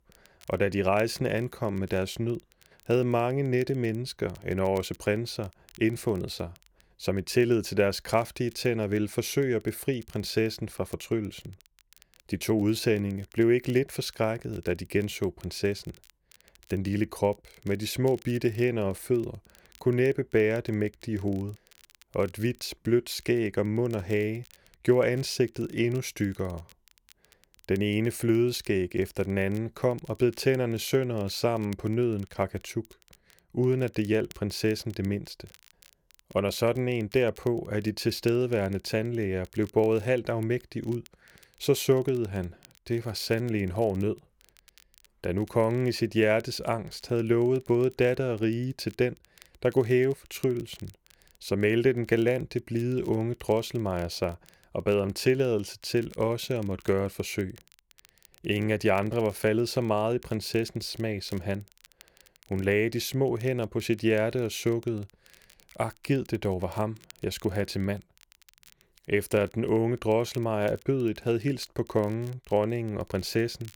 og da de rejsende ankom med deres nød, havde mange nette mennesker, en også prinser, indfundet sig, som i tillid til deres kraftige tænder ville forsøge at befri prinsessen fra fortryllelsen. De to udsendinge blev ikke lidt forskrækket, da de genså prinsessen. Den lille krop med de små bitte hænder og fødder kunne næppe bære det mægtige hoved, og et hvidt, blødt skæg og mund og hage gjorde ansigtet endnu stykkere. Den ene flødeskæg efter den anden kom og bed tænderne sønder og sammen på nøden krakatuk, uden at det hjalp prinsessen det mindste. Og når sådan en derpå af de tilstedeværende tandlæger blev båret halvt afmægtig ud, så sukkede han, det var sandelig en hård nød. Da nu kongen i sit hjertes angst havde lovet både datter og rige til den, der kunne hæve fortrydelsen, så meldte den galante, blide unge drosselmejer sig, og bad om tilladelse til også at måtte gøre et forsøg. Ingen af de andre var faldet så meget i prinsessens smag som han. Hun lagde de små hænder på sit hjerte og sukkede. Ak, gid det dog var ham, jeg skulle have til mand. Efter at den unge drosselmejer af havde hilst på kongen, dronningen og prinsessen,